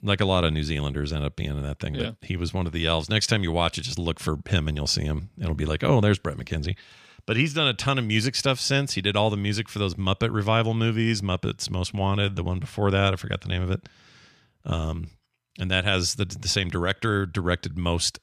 Like a lot of New Zealanders end up being in that thing. But yeah. he was one of the elves. Next time you watch it, just look for him and you'll see him. It'll be like, oh, there's Brett McKenzie. But he's done a ton of music stuff since. He did all the music for those Muppet revival movies Muppets Most Wanted, the one before that. I forgot the name of it. Um, and that has the, the same director directed most,